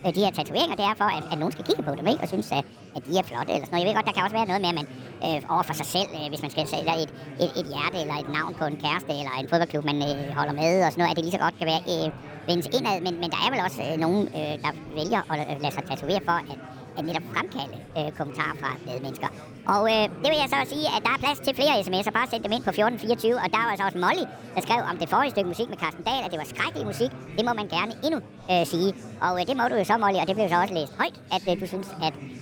ø, de her tatoveringer. Det er for, at, at nogen skal kigge på dem, ikke, og synes, at, at de er flotte eller sådan noget. Jeg ved godt, der kan også være noget med, at man for sig selv, ø, hvis man skal... Der et et hjerte eller et navn på en kæreste eller en fodboldklub, man øh, holder med og sådan noget, at det lige så godt kan være øh, vendt indad, men, men der er vel også øh, nogen, øh, der vælger at øh, lade sig tatovere for at at netop fremkalde øh, kommentarer fra medmennesker. Og øh, det vil jeg så sige, at der er plads til flere sms'er. Bare send dem ind på 1424, og der er jo altså også Molly der skrev om det forrige stykke musik med Karsten Dahl, at det var skrækkelig musik. Det må man gerne endnu øh, sige. Og øh, det må du jo så, Molly, og det blev jo så også læst højt, at øh, du synes, at